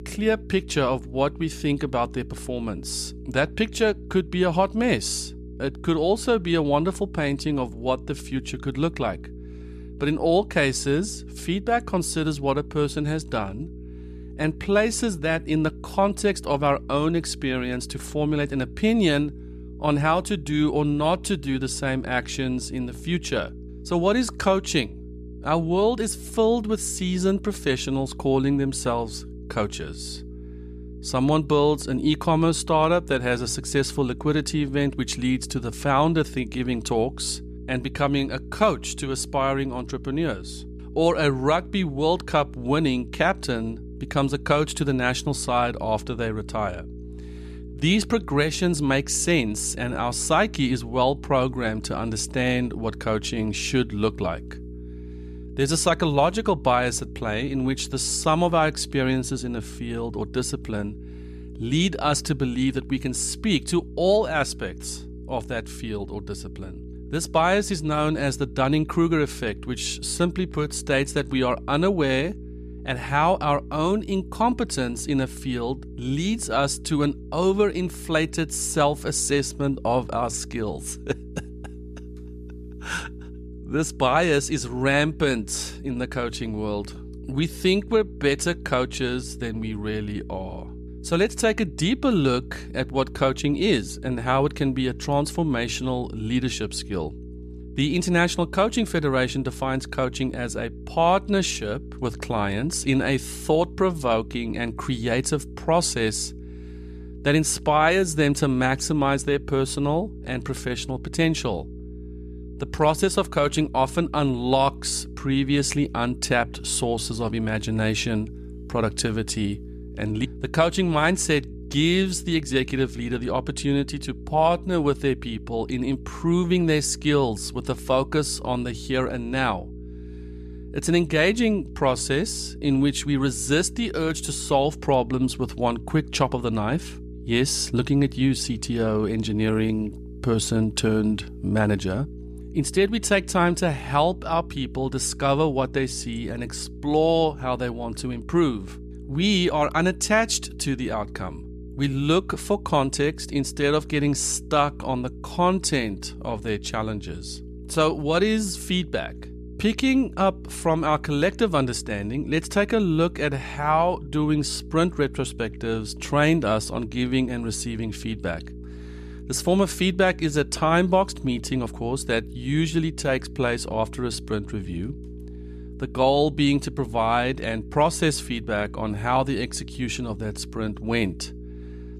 clear picture of what we think about their performance. That picture could be a hot mess. It could also be a wonderful painting of what the future could look like. But in all cases, feedback considers what a person has done and places that in the context of our own experience to formulate an opinion on how to do or not to do the same actions in the future. So, what is coaching? Our world is filled with seasoned professionals calling themselves coaches. Someone builds an e commerce startup that has a successful liquidity event, which leads to the founder giving talks and becoming a coach to aspiring entrepreneurs. Or a Rugby World Cup winning captain becomes a coach to the national side after they retire. These progressions make sense, and our psyche is well programmed to understand what coaching should look like. There's a psychological bias at play in which the sum of our experiences in a field or discipline lead us to believe that we can speak to all aspects of that field or discipline. This bias is known as the Dunning-Kruger effect, which simply put states that we are unaware and how our own incompetence in a field leads us to an overinflated self-assessment of our skills. This bias is rampant in the coaching world. We think we're better coaches than we really are. So let's take a deeper look at what coaching is and how it can be a transformational leadership skill. The International Coaching Federation defines coaching as a partnership with clients in a thought provoking and creative process that inspires them to maximize their personal and professional potential. The process of coaching often unlocks previously untapped sources of imagination, productivity, and lead. the coaching mindset gives the executive leader the opportunity to partner with their people in improving their skills with a focus on the here and now. It's an engaging process in which we resist the urge to solve problems with one quick chop of the knife. Yes, looking at you CTO engineering person turned manager Instead, we take time to help our people discover what they see and explore how they want to improve. We are unattached to the outcome. We look for context instead of getting stuck on the content of their challenges. So, what is feedback? Picking up from our collective understanding, let's take a look at how doing sprint retrospectives trained us on giving and receiving feedback. This form of feedback is a time boxed meeting, of course, that usually takes place after a sprint review. The goal being to provide and process feedback on how the execution of that sprint went.